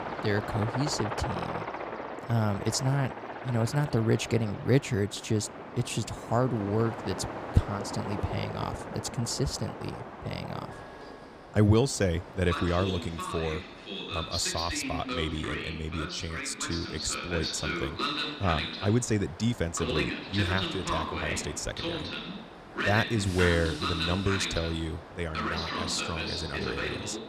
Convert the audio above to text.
They're a cohesive team. Um, It's not, you know, it's not the rich getting richer. It's just, it's just hard work that's constantly paying off. That's consistently paying off. I will say that if we are looking for. Um, a soft spot, maybe, and, and maybe a chance to exploit something. Um, I would say that defensively, you have to attack Ohio State's secondary. That is where the numbers tell you they are not as strong as in other areas.